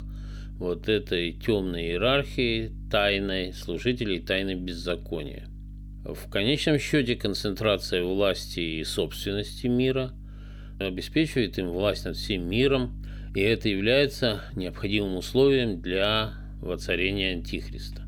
вот этой темной иерархии тайной служителей тайной беззакония. В конечном счете концентрация власти и собственности мира – обеспечивает им власть над всем миром, и это является необходимым условием для воцарения Антихриста.